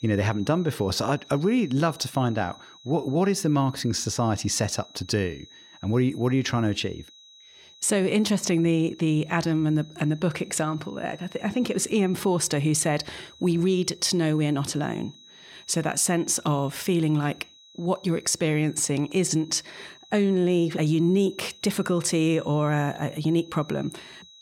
you know they haven't done before so I really love to find out what what is the marketing society set up to do and what are you what are you trying to achieve so interesting the the Adam and the and the book example there I, th- I think it was Ian e. Forster who said we read to know we are not alone so that sense of feeling like what you're experiencing isn't only a unique difficulty or a, a unique problem.